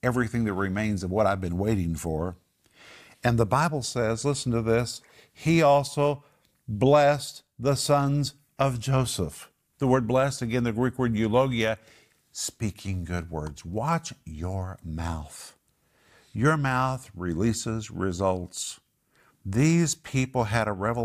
everything that remains of what I've been waiting for. And the Bible says, listen to this, he also blessed the sons of Joseph. The word blessed, again, the Greek word eulogia, speaking good words. Watch your mouth. Your mouth releases results. These people had a